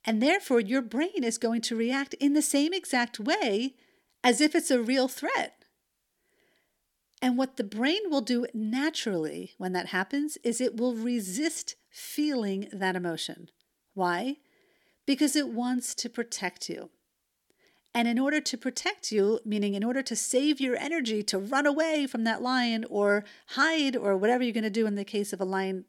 And therefore your brain is going to react in the same exact way as if it's a real threat. And what the brain will do naturally when that happens is it will resist Feeling that emotion. Why? Because it wants to protect you. And in order to protect you, meaning in order to save your energy to run away from that lion or hide or whatever you're going to do in the case of a lion